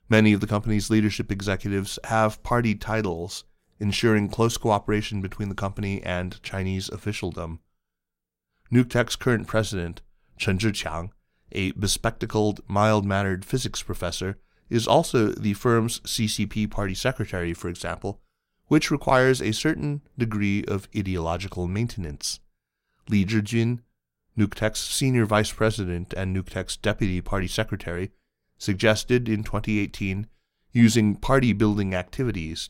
Many of the company's leadership executives have party titles, ensuring close cooperation between the company and Chinese officialdom. Nuke Tech's current president, Chen Zhichang, a bespectacled, mild mannered physics professor, is also the firm's CCP party secretary, for example, which requires a certain degree of ideological maintenance. Li Zhejin, senior vice president and Nuktek's deputy party secretary, suggested in 2018 using party building activities